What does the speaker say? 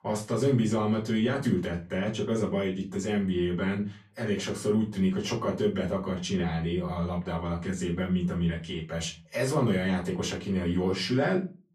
azt az önbizalmat ő játültette, csak az a baj, hogy itt az NBA-ben elég sokszor úgy tűnik, hogy sokkal többet akar csinálni a labdával a kezében, mint amire képes. Ez van olyan játékos, akinél jól sül el,